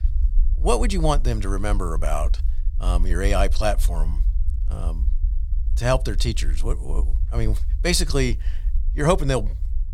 what would you want them to remember about um, your AI platform um, to help their teachers? What, what, I mean, basically, you're hoping they'll